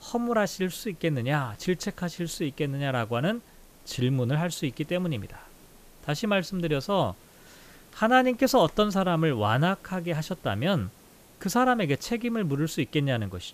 허물하실 수 있겠느냐 질책하실 수 있겠느냐라고 하는 질문을 할수 있기 때문입니다. 다시 말씀드려서. 하나님께서 어떤 사람을 완악하게 하셨다면 그 사람에게 책임을 물을 수 있겠냐는